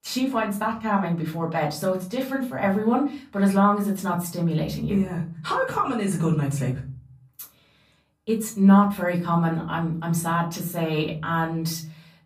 she finds that calming before bed. So it's different for everyone, but as long as it's not stimulating you, yeah. How common is a good night's sleep? It's not very common, I'm I'm sad to say, and